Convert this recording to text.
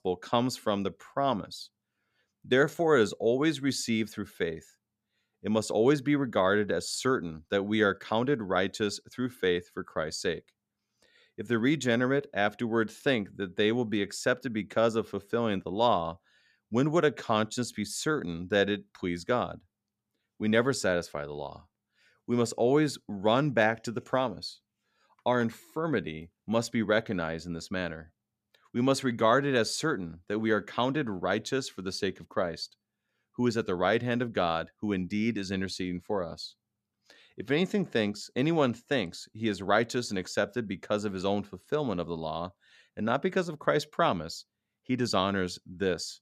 comes from the promise. therefore it is always received through faith. it must always be regarded as certain that we are counted righteous through faith for christ's sake. if the regenerate afterward think that they will be accepted because of fulfilling the law, when would a conscience be certain that it pleased god? we never satisfy the law. we must always run back to the promise our infirmity must be recognized in this manner we must regard it as certain that we are counted righteous for the sake of christ who is at the right hand of god who indeed is interceding for us if anything thinks anyone thinks he is righteous and accepted because of his own fulfillment of the law and not because of christ's promise he dishonors this